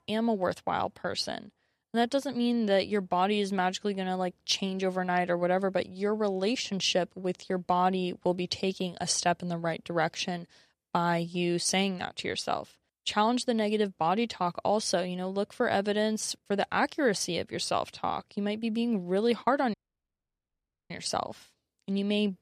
am a worthwhile person. And that doesn't mean that your body is magically going to like change overnight or whatever, but your relationship with your body will be taking a step in the right direction by you saying that to yourself. Challenge the negative body talk also. You know, look for evidence for the accuracy of your self talk. You might be being really hard on yourself, and you may